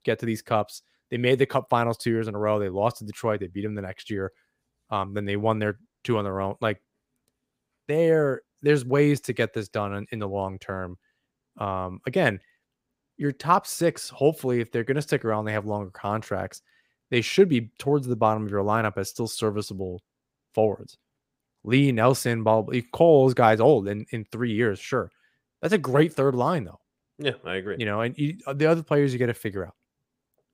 get to these cups they made the cup finals two years in a row they lost to detroit they beat them the next year um then they won their two on their own like there there's ways to get this done in, in the long term um again your top six hopefully if they're gonna stick around they have longer contracts they should be towards the bottom of your lineup as still serviceable forwards. Lee, Nelson, Ball, Cole, those guys old in, in three years, sure. That's a great third line though. Yeah, I agree. You know, and you, the other players you got to figure out.